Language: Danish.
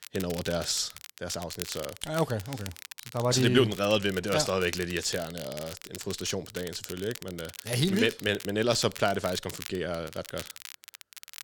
hen over deres, deres afsnit. Ja, okay, okay. Så der var altså de... det blev den reddet ved, men det var ja. stadigvæk lidt irriterende og en frustration på dagen selvfølgelig, ikke? Men, ja, helt men, men, men ellers så plejer det faktisk at fungere ret godt.